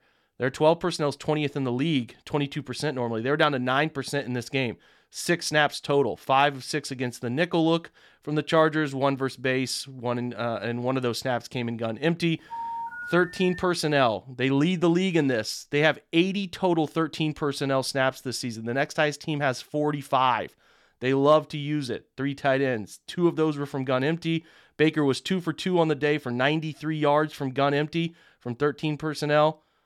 Their 12 personnel is 20th in the league, 22% normally. They're down to 9% in this game. 6 snaps total. 5 of 6 against the Nickel look from the Chargers 1 versus base. 1 in, uh, and one of those snaps came in gun empty. 13 personnel. They lead the league in this. They have 80 total 13 personnel snaps this season. The next highest team has 45. They love to use it. Three tight ends. Two of those were from gun empty. Baker was 2 for 2 on the day for 93 yards from gun empty from 13 personnel.